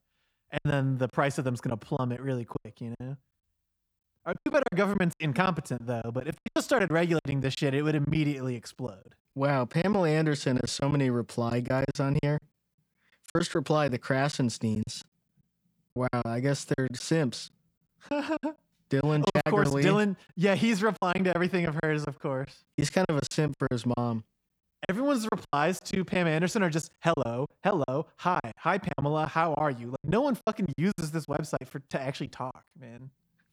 And then the price of them's going to plummet really quick, you know? Oh, too bad our government's incompetent, though, but if they just started regulating this shit, it would immediately explode. Wow, Pamela Anderson has so many reply guys on here. First reply, the Krassensteins. Wow, I guess they're simps. Dylan Jaggerly. Oh, of course Dylan, yeah, he's replying to everything of hers, of course. He's kind of a simp for his mom. Everyone's replies to Pam Anderson are just, hello, hello, hi, hi, Pamela, how are you? Like, no one fucking uses this website for to actually talk, man.